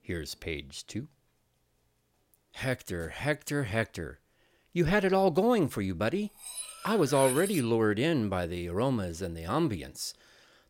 Here's page two. Hector, Hector, Hector, you had it all going for you, buddy. I was already lured in by the aromas and the ambience,